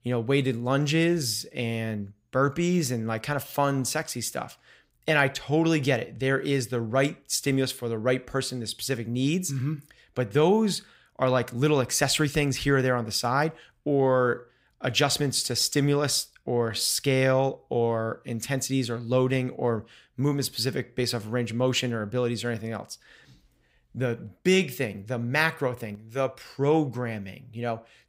you know weighted lunges and burpees and like kind of fun sexy stuff and I totally get it. There is the right stimulus for the right person, the specific needs, mm-hmm. but those are like little accessory things here or there on the side or adjustments to stimulus or scale or intensities or loading or movement specific based off range of motion or abilities or anything else. The big thing, the macro thing, the programming, you know,